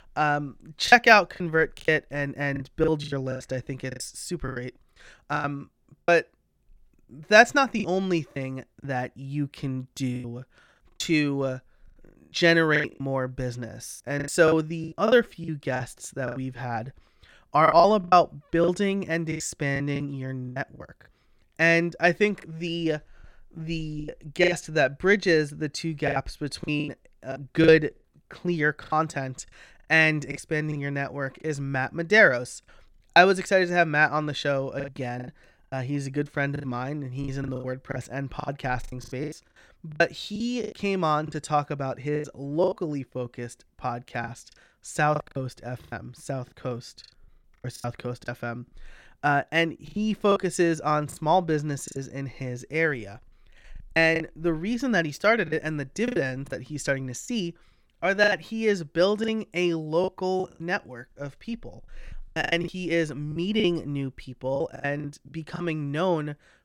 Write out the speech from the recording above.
check out ConvertKit and and build your list. I think it's super great. Um but that's not the only thing that you can do to uh, generate more business. And so the other few guests that we've had are all about building and expanding your network. And I think the the guest that bridges the two gaps between uh, good, clear content and expanding your network is Matt Medeiros. I was excited to have Matt on the show again. Uh, he's a good friend of mine and he's in the WordPress and podcasting space. But he came on to talk about his locally focused podcast, South Coast FM. South Coast or South Coast FM. Uh, and he focuses on small businesses in his area. And the reason that he started it and the dividends that he's starting to see are that he is building a local network of people uh, and he is meeting new people and becoming known